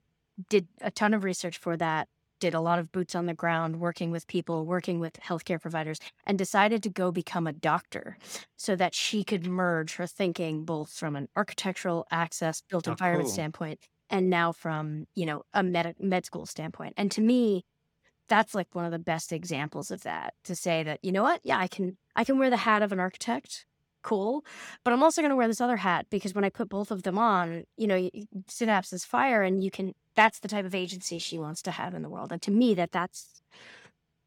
did a ton of research for that did a lot of boots on the ground, working with people, working with healthcare providers, and decided to go become a doctor so that she could merge her thinking both from an architectural access, built oh, environment cool. standpoint, and now from, you know, a med-, med school standpoint. And to me, that's like one of the best examples of that, to say that, you know what? Yeah, I can, I can wear the hat of an architect. Cool. But I'm also going to wear this other hat because when I put both of them on, you know, synapses fire and you can... That's the type of agency she wants to have in the world. And to me, that that's,